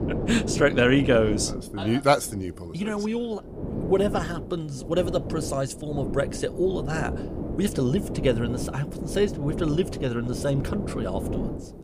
stroke their egos that's the uh, new, new policy you know we all whatever happens whatever the precise form of brexit all of that we have to live together in the, I wasn't this i often say we have to live together in the same country afterwards